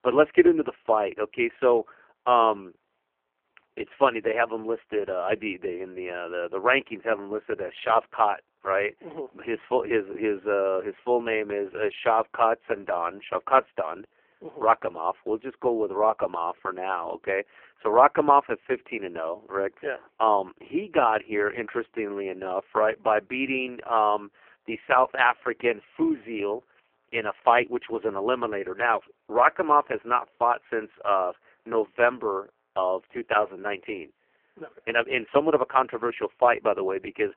But let's get into the fight, okay? So, um, it's funny they have him listed. I uh, in the uh, the the rankings have him listed as Shavkat, right? Mm-hmm. His full his his uh his full name is Shavkat Sandan, Shavkat Sandan. Mm-hmm. Rakamov. We'll just go with Rakamov for now. Okay. So Rakamov at fifteen and zero. Rick. Yeah. Um, he got here interestingly enough, right, by beating um, the South African Fuzil in a fight, which was an eliminator. Now Rakamov has not fought since uh, November of two thousand nineteen, okay. in, in somewhat of a controversial fight, by the way, because